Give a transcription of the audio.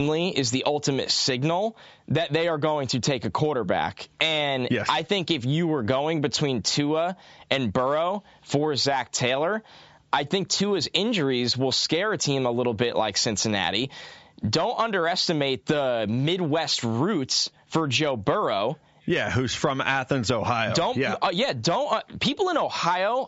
is the ultimate signal that they are going to take a quarterback. And yes. I think if you were going between Tua and Burrow for Zach Taylor, I think Tua's injuries will scare a team a little bit like Cincinnati. Don't underestimate the Midwest roots for Joe Burrow. Yeah, who's from Athens, Ohio. Don't, yeah. Uh, yeah, don't uh, people in Ohio,